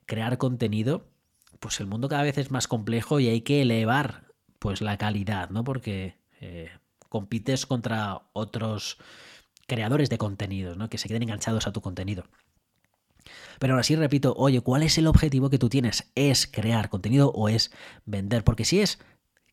crear contenido, pues el mundo cada vez es más complejo y hay que elevar pues la calidad no porque eh, compites contra otros creadores de contenidos no que se queden enganchados a tu contenido pero ahora sí repito oye cuál es el objetivo que tú tienes es crear contenido o es vender porque si sí es